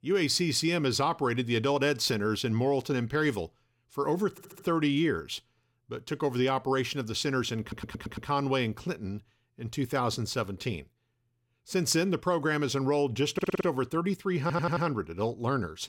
uaccm has operated the adult ed centers in morrilton and perryville for over 30 years but took over the operation of the centers in conway and clinton in 2017 since then the program has enrolled just over 3300 adult learners